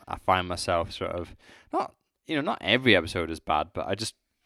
i find myself sort of not you know not every episode is bad but i just